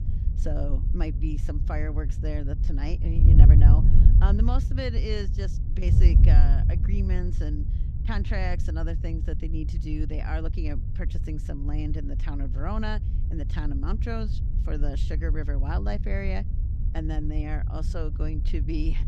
So, might be some fireworks there that tonight. You never know. Um, the most of it is just basic uh, agreements and contracts and other things that they need to do. They are looking at purchasing some land in the town of Verona, in the town of Montrose for the Sugar River Wildlife Area and then they are also going to be